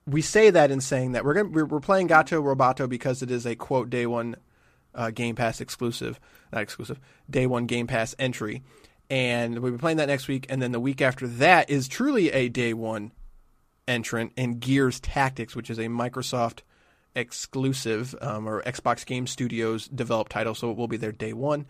we say that in saying that we're going we're playing Gato Robato because it is a quote Day One uh, Game Pass exclusive, not exclusive Day One Game Pass entry, and we'll be playing that next week, and then the week after that is truly a Day One. Entrant and Gears Tactics, which is a Microsoft exclusive um, or Xbox Game Studios developed title, so it will be there day one.